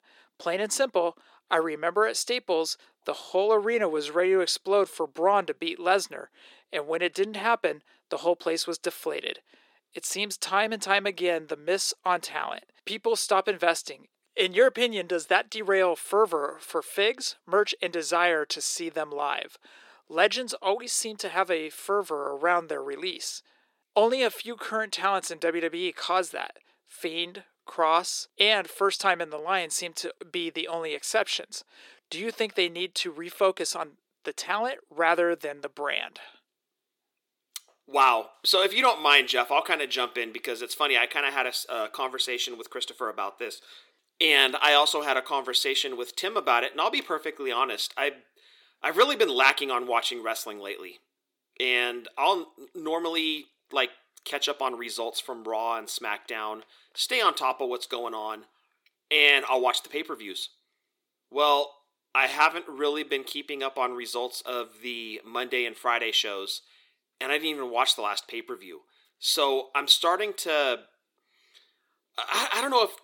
Plain and simple, I remember at Staples, the whole arena was ready to explode for Braun to beat Lesnar. And when it didn't happen, the whole place was deflated. It seems time and time again the miss on talent. People stop investing. In your opinion, does that derail fervor for figs, merch, and desire to see them live? Legends always seem to have a fervor around their release. Only a few current talents in WWE cause that. Fiend, cross, and first time in the line seem to be the only exceptions. Do you think they need to refocus on the talent rather than the brand? Wow. So if you don't mind, Jeff, I'll kind of jump in because it's funny. I kind of had a, a conversation with Christopher about this, and I also had a conversation with Tim about it, and I'll be perfectly honest. I I've, I've really been lacking on watching wrestling lately. And I'll normally like catch up on results from Raw and SmackDown, stay on top of what's going on, and I'll watch the pay-per-views. Well, I haven't really been keeping up on results of the Monday and Friday shows. And I didn't even watch the last pay per view, so I'm starting to—I I don't know if